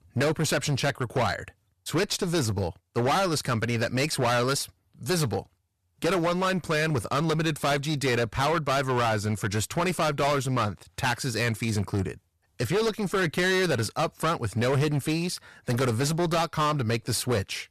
No perception check required. Switch to Visible, the wireless company that makes wireless visible. Get a one line plan with unlimited 5G data powered by Verizon for just $25 a month, taxes and fees included. If you're looking for a carrier that is upfront with no hidden fees, then go to Visible.com to make the switch.